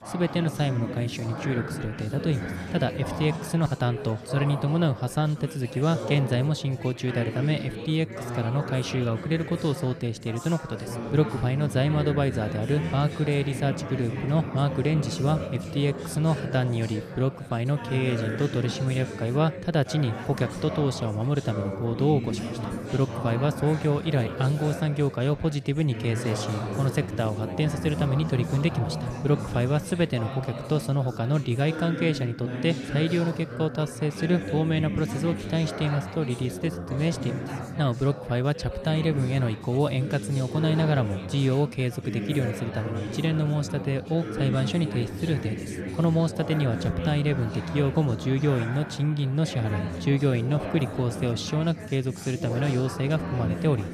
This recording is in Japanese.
全ての債務の回収に注力する予定だといいます。ただ FTX の破綻とそれに伴う破産手続きは現在も進行中であるため FTX からの回収が遅れることを想定しているとのことです。ブロックファイの財務アドバイザーであるバークレイリサーチグループのマーク・レンジ氏は FTX の破綻によりブロックファイの経営陣と取締役会は直ちに顧客と当社を守るための行動を起こしました。ブロックファイは創業以来暗号産業界をポジティブにに形成ししこのセクターを発展させるたために取り組んできましたブロックファイは全ての顧客とその他の利害関係者にとって最良の結果を達成する透明なプロセスを期待していますとリリースで説明していますなおブロックファイはチャプター11への移行を円滑に行いながらも事業を継続できるようにするための一連の申し立てを裁判所に提出する予定ですこの申し立てにはチャプター11適用後も従業員の賃金の支払い従業員の福利厚生を支障なく継続するための要請が含まれており